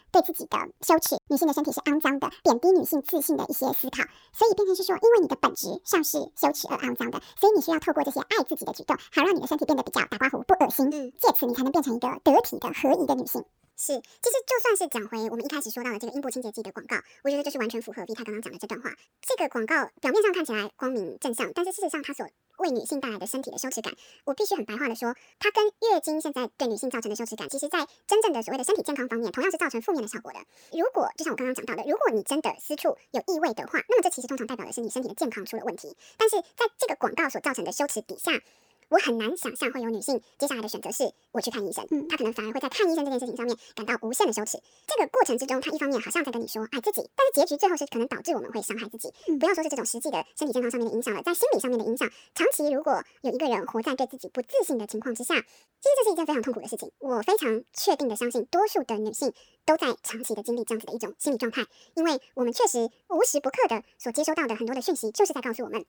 对自己的羞耻，女性的身体是肮脏的，贬低女性自信的一些思考。所以变成是说，因为你的本质上是羞耻而肮脏的，所以你需要透过这些爱自己的举动，好让你的身体变得比较打刮胡不恶心，嗯，借此你才能变成一个得体的、合宜的女性。是，其实就算是讲回我们一开始说到的这个阴部清洁剂的广告，我觉得就是完全符合 Vita 刚刚讲的这段话。这个广告。表面上看起来光明正向，但是事实上，它所为女性带来的身体的羞耻感，我必须很白话的说，它跟月经现在对女性造成的羞耻感，其实在真正的所谓的身体健康方面，同样是造成负面的效果的。如果就像我刚刚讲到的，如果你真的私处，有异味的话，那么这其实通常代表的是你身体的健康出了问题。但是在这个广告所造成的羞耻底下，我很难想象会有女性接下来的选择是我去看医生。嗯，她可能反而会在看医生这件事情上面感到无限的羞耻。这个过程之中，他一方面好像在跟你说爱自己，但是结局最后是可能导致我们会伤害自己。嗯，不要说是这种实际的身体健康上面的影响了，在心理上面的影响，长期如果有一个人活在对自己不自信的情况之下，其实这是一件非常痛苦的事情。我非常确定的相信，多数的女性都在长期的经历这样子的一种心理状态，因为。我们确实无时不刻的所接收到的很多的讯息，就是在告诉我们